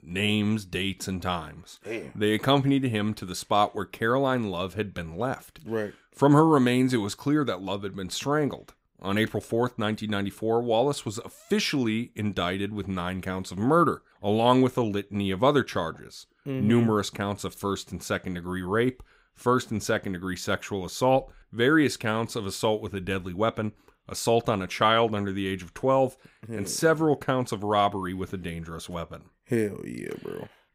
Names, dates, and times. Damn. They accompanied him to the spot where Caroline Love had been left. Right. From her remains, it was clear that Love had been strangled. On April 4th, 1994, Wallace was officially indicted with nine counts of murder, along with a litany of other charges mm-hmm. numerous counts of first and second degree rape, first and second degree sexual assault, various counts of assault with a deadly weapon, assault on a child under the age of 12, hell and several counts of robbery with a dangerous weapon. Hell yeah, bro.